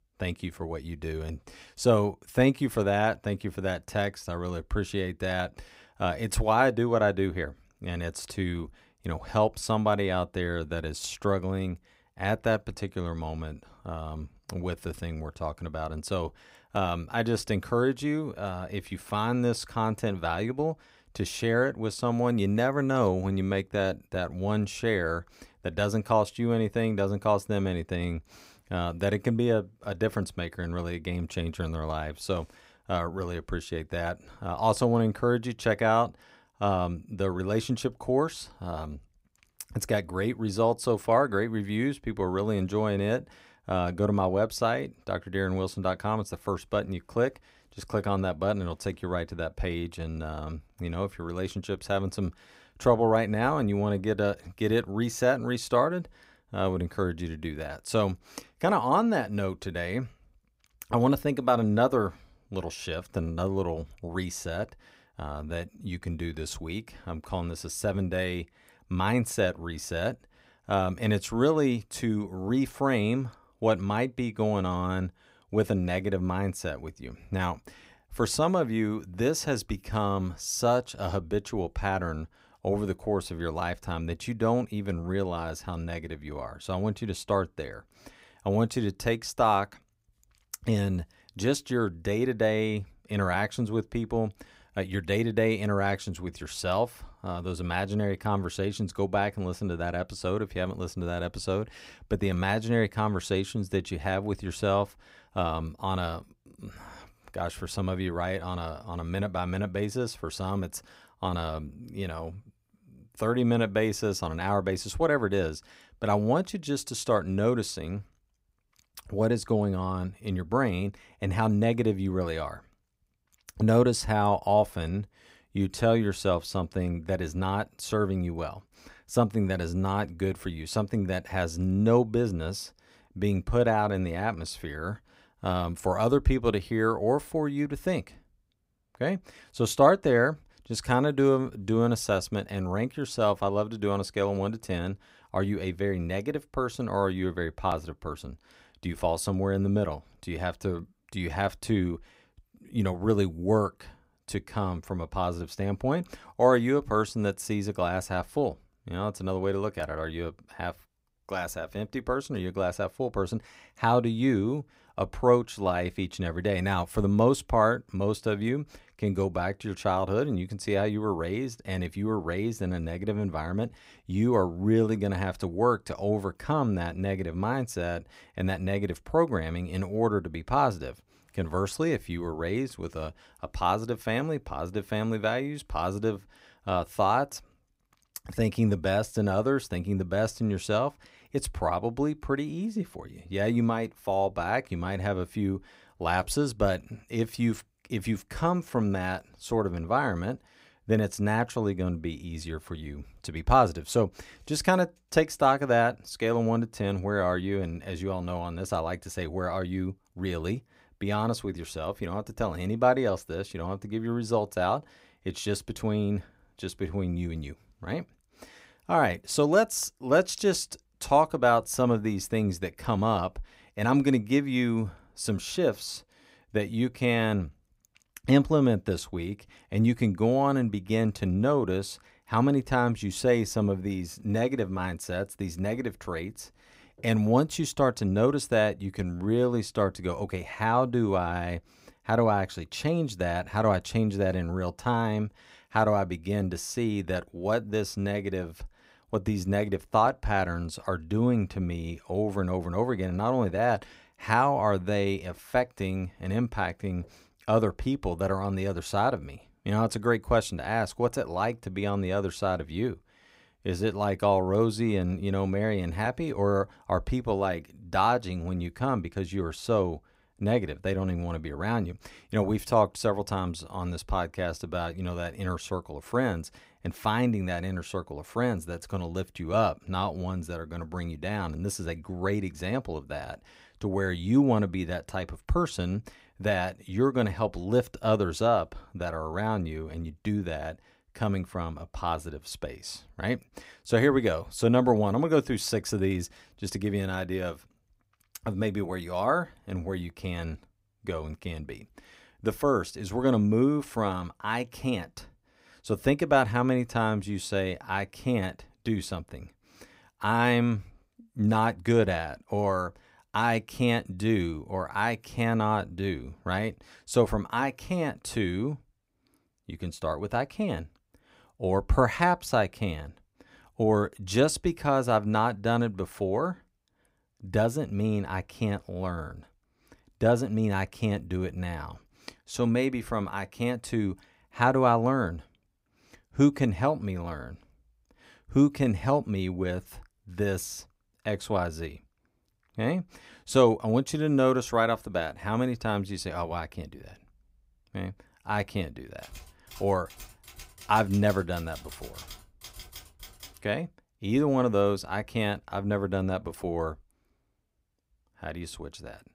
thank you for what you do and so thank you for that thank you for that text i really appreciate that uh, it's why i do what i do here and it's to you know help somebody out there that is struggling at that particular moment um, with the thing we're talking about and so um, i just encourage you uh, if you find this content valuable to share it with someone you never know when you make that that one share that doesn't cost you anything doesn't cost them anything uh, that it can be a, a difference maker and really a game changer in their lives so i uh, really appreciate that i also want to encourage you to check out um, the relationship course um, it's got great results so far great reviews people are really enjoying it uh, go to my website, drdarrenwilson.com. It's the first button you click. Just click on that button, and it'll take you right to that page. And, um, you know, if your relationship's having some trouble right now and you want get to get it reset and restarted, I would encourage you to do that. So, kind of on that note today, I want to think about another little shift and another little reset uh, that you can do this week. I'm calling this a seven day mindset reset. Um, and it's really to reframe. What might be going on with a negative mindset with you? Now, for some of you, this has become such a habitual pattern over the course of your lifetime that you don't even realize how negative you are. So I want you to start there. I want you to take stock in just your day to day interactions with people. Uh, your day to day interactions with yourself, uh, those imaginary conversations, go back and listen to that episode if you haven't listened to that episode. But the imaginary conversations that you have with yourself um, on a, gosh, for some of you, right? On a minute by minute basis. For some, it's on a, you know, 30 minute basis, on an hour basis, whatever it is. But I want you just to start noticing what is going on in your brain and how negative you really are notice how often you tell yourself something that is not serving you well something that is not good for you something that has no business being put out in the atmosphere um, for other people to hear or for you to think okay so start there just kind of do a, do an assessment and rank yourself I love to do on a scale of one to ten are you a very negative person or are you a very positive person Do you fall somewhere in the middle do you have to do you have to? you know really work to come from a positive standpoint or are you a person that sees a glass half full you know it's another way to look at it are you a half glass half empty person or you a glass half full person how do you approach life each and every day now for the most part most of you can go back to your childhood and you can see how you were raised and if you were raised in a negative environment you are really going to have to work to overcome that negative mindset and that negative programming in order to be positive Conversely, if you were raised with a, a positive family, positive family values, positive uh, thoughts, thinking the best in others, thinking the best in yourself, it's probably pretty easy for you. Yeah, you might fall back, you might have a few lapses, but if you've, if you've come from that sort of environment, then it's naturally going to be easier for you to be positive. So just kind of take stock of that scale of one to 10, where are you? And as you all know on this, I like to say, where are you really? be honest with yourself. You don't have to tell anybody else this. You don't have to give your results out. It's just between just between you and you, right? All right. So let's let's just talk about some of these things that come up and I'm going to give you some shifts that you can implement this week and you can go on and begin to notice how many times you say some of these negative mindsets, these negative traits and once you start to notice that you can really start to go okay how do i how do i actually change that how do i change that in real time how do i begin to see that what this negative what these negative thought patterns are doing to me over and over and over again and not only that how are they affecting and impacting other people that are on the other side of me you know it's a great question to ask what's it like to be on the other side of you is it like all rosy and, you know, merry and happy? Or are people like dodging when you come because you are so negative? They don't even want to be around you. You know, we've talked several times on this podcast about, you know, that inner circle of friends and finding that inner circle of friends that's going to lift you up, not ones that are going to bring you down. And this is a great example of that, to where you want to be that type of person that you're going to help lift others up that are around you. And you do that. Coming from a positive space, right? So here we go. So, number one, I'm gonna go through six of these just to give you an idea of, of maybe where you are and where you can go and can be. The first is we're gonna move from I can't. So, think about how many times you say I can't do something, I'm not good at, or I can't do, or I cannot do, right? So, from I can't to you can start with I can or perhaps I can, or just because I've not done it before doesn't mean I can't learn, doesn't mean I can't do it now. So maybe from I can't to how do I learn? Who can help me learn? Who can help me with this X, Y, Z, okay? So I want you to notice right off the bat how many times you say, oh, well, I can't do that, okay? I can't do that, or I've never done that before. Okay. Either one of those, I can't, I've never done that before. How do you switch that?